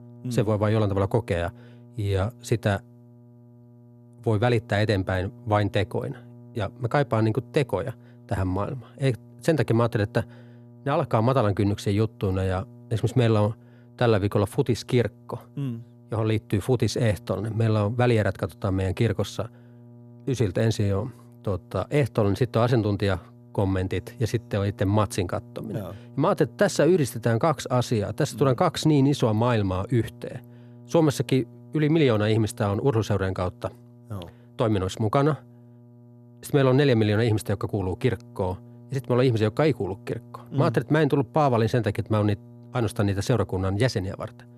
Se voi vain jollain tavalla kokea. Ja sitä voi välittää eteenpäin vain tekoina. Ja mä kaipaan niin kuin tekoja tähän maailmaan. Eli sen takia mä ajattelen, että ne alkaa matalan kynnyksen juttuina. Ja esimerkiksi meillä on... Tällä viikolla Futiskirkko, mm. johon liittyy Futisehtonen. Meillä on väliä katsotaan meidän kirkossa, ensi ensin jo tuota, ehtonen, sitten on asiantuntijakommentit ja sitten on itse Matsin katsominen. Ja. Ja mä ajattelin, että tässä yhdistetään kaksi asiaa. Tässä tulee mm. kaksi niin isoa maailmaa yhteen. Suomessakin yli miljoona ihmistä on urheiluseuden kautta oh. toiminnoissa mukana. Sitten meillä on neljä miljoonaa ihmistä, jotka kuuluu kirkkoon. Ja sitten meillä on ihmisiä, jotka ei kuulu kirkkoon. Mm. Mä ajattelin, että mä en tullut Paavalin sen takia, että mä oon nyt. Ainoastaan niitä seurakunnan jäseniä